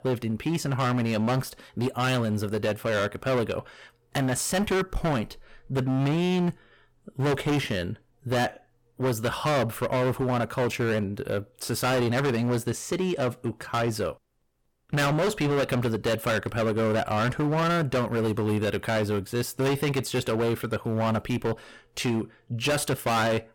lived in peace and harmony amongst the islands of the Deadfire archipelago and the center point the main location that was the hub for all of huana culture and uh, society and everything was the city of ukaizo now most people that come to the dead fire archipelago that aren't Huana don't really believe that ukaizo exists they think it's just a way for the Huana people to justify